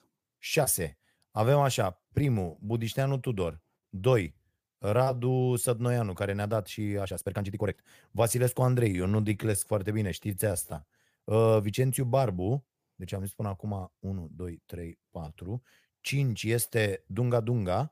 6. Avem așa. Primul, Budișteanu Tudor. 2. Radu Sădnoianu, care ne-a dat și așa, sper că am citit corect. Vasilescu Andrei, eu nu diclesc foarte bine, știți asta. Uh, Vicențiu Barbu. Deci am zis până acum: 1, 2, 3, 4. 5 este Dunga Dunga.